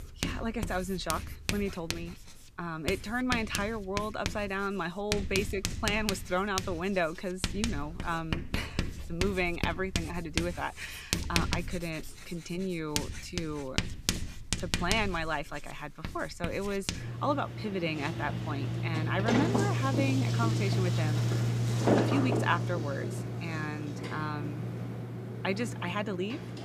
yeah, like I said, I was in shock when he told me. Um, it turned my entire world upside down. My whole basic plan was thrown out the window because you know, um, the moving, everything that had to do with that. Uh, I couldn't continue to to plan my life like I had before. So it was all about pivoting at that point. And I remember having a conversation with him a few weeks afterwards, and um, I just I had to leave.